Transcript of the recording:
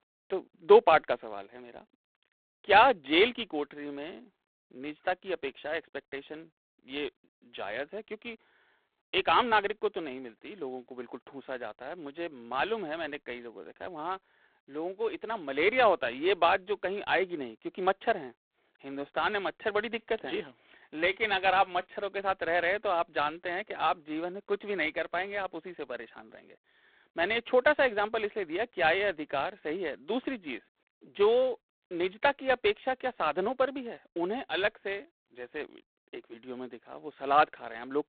तो दो पार्ट का सवाल है मेरा क्या जेल की कोठरी में निजता की अपेक्षा एक्सपेक्टेशन ये जायज है क्योंकि एक आम नागरिक को तो नहीं मिलती लोगों को बिल्कुल ठूसा जाता है मुझे मालूम है मैंने कई लोगों देखा वहां लोगों को इतना मलेरिया होता है ये बात जो कहीं आएगी नहीं क्योंकि मच्छर हैं हिंदुस्तान में मच्छर बड़ी दिक्कत है जी हाँ। लेकिन अगर आप मच्छरों के साथ रह रहे हैं तो आप जानते हैं कि आप जीवन में कुछ भी नहीं कर पाएंगे आप उसी से परेशान रहेंगे मैंने छोटा सा एग्जाम्पल इसलिए दिया क्या ये अधिकार सही है दूसरी चीज जो निजता की अपेक्षा क्या साधनों पर भी है उन्हें अलग से जैसे एक वीडियो में दिखा वो सलाद खा रहे हैं हम लोग